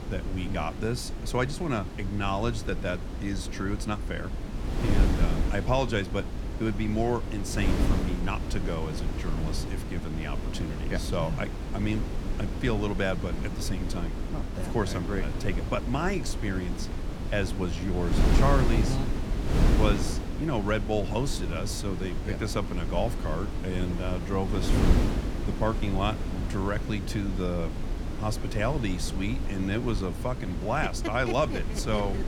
that we mm-hmm. got this. So I just want to acknowledge that that is true. It's not fair, and um, I apologize, but. It would be more insane for me not to go as a journalist if given the opportunity. Yeah. So, yeah. I, I mean, I feel a little bad, but at the same time, of course, I'm going to take it. But my experience, as was yours and Charlie's, mm-hmm. was you know, Red Bull hosted us. So they picked yeah. us up in a golf cart and uh, drove us from the parking lot directly to the. Hospitality suite and it was a fucking blast. I loved it. So,